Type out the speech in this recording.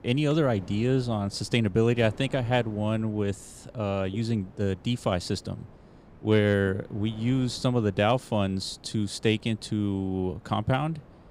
any other ideas on sustainability? I think I had one with uh, using the DeFi system, where we use some of the DAO funds to stake into Compound